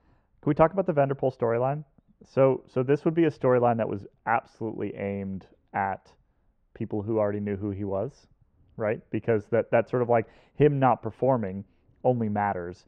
Can we talk about the Vanderpool storyline? So, so this would be a storyline that was absolutely aimed at people who already knew who he was, right? Because that that sort of like him not performing only matters